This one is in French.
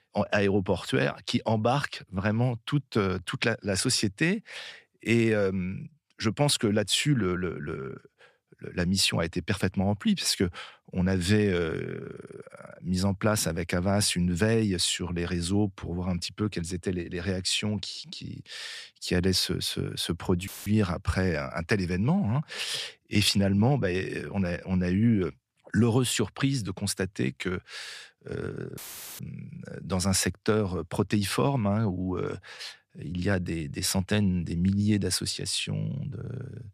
aéroportuaire qui embarque vraiment toute, toute la, la société. Et euh, je pense que là-dessus, le, le, le, la mission a été parfaitement remplie, parce que on avait euh, mis en place avec Avas une veille sur les réseaux pour voir un petit peu quelles étaient les, les réactions qui, qui, qui allaient se, se, se produire après un tel événement. Hein. Et finalement, bah, on, a, on a eu... L'heureuse surprise de constater que euh, dans un secteur protéiforme hein, où euh, il y a des, des centaines des milliers d'associations de,